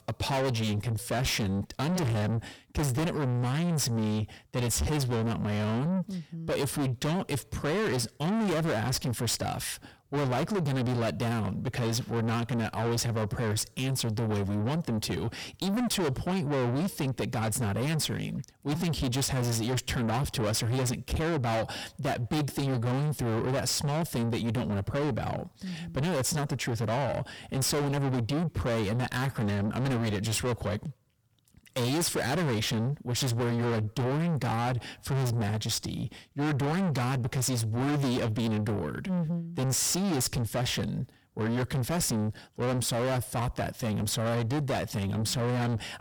apology and confession unto yeah. him because then it reminds me that it's his will not my own mm-hmm. but if we don't if prayer is only ever asking for stuff we're likely going to be let down because we're not going to always have our prayers answered the way we want them to, even to a point where we think that God's not answering. We yeah. think He just has His ears turned off to us or He doesn't care about that big thing you're going through or that small thing that you don't want to pray about. Mm-hmm. But no, that's not the truth at all. And so, whenever we do pray in the acronym, I'm going to read it just real quick. A is for adoration, which is where you're adoring God for His Majesty. You're adoring God because He's worthy of being adored. Mm-hmm. Then C is confession, where you're confessing, "Lord, I'm sorry, I thought that thing. I'm sorry, I did that thing. I'm sorry, I'm